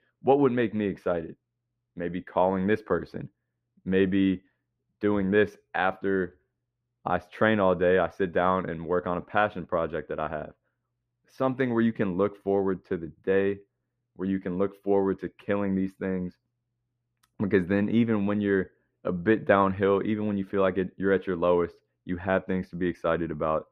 what would make me excited? Maybe calling this person. Maybe doing this after I train all day. I sit down and work on a passion project that I have. Something where you can look forward to the day, where you can look forward to killing these things. Because then, even when you're a bit downhill, even when you feel like it, you're at your lowest, you have things to be excited about.